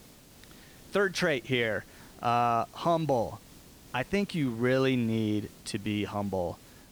Third trait here uh, humble. I think you really need to be humble